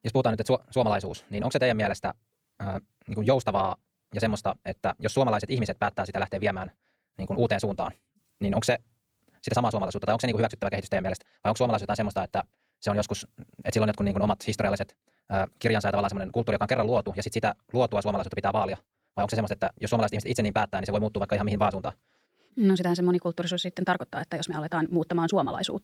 Jos puhutaan nyt, että su- suomalaisuus, niin onko se teidän mielestä ää, niin kuin joustavaa ja semmoista, että jos suomalaiset ihmiset päättää sitä lähteä viemään niin kuin uuteen suuntaan, niin onko se sitä samaa suomalaisuutta tai onko se niin kuin hyväksyttävä kehitys teidän mielestä vai onko suomalaisuus jotain semmoista, että se on joskus, että sillä on jotkut niin kuin omat historialliset kirjansa ja tavallaan semmoinen kulttuuri, joka on kerran luotu ja sitten sitä luotua suomalaisuutta pitää vaalia. Vai onko se semmoista, että jos suomalaiset ihmiset itse niin päättää, niin se voi muuttua vaikka ihan mihin vaan suuntaan? No sitähän se monikulttuurisuus sitten tarkoittaa, että jos me aletaan muuttamaan